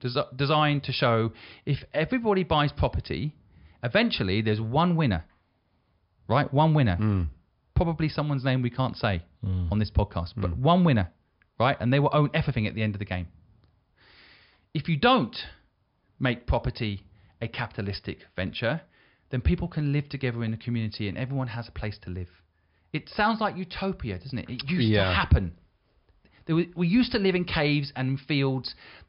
designed to show if everybody buys property eventually there's one winner right one winner mm. probably someone's name we can't say mm. on this podcast but mm. one winner right and they will own everything at the end of the game if you don't make property a capitalistic venture then people can live together in a community and everyone has a place to live it sounds like utopia doesn't it it used yeah. to happen we used to live in caves and fields.